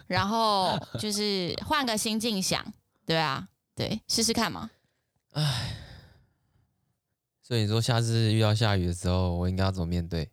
然后就是换个心境想，对啊，对，试试看嘛。哎，所以你说下次遇到下雨的时候，我应该要怎么面对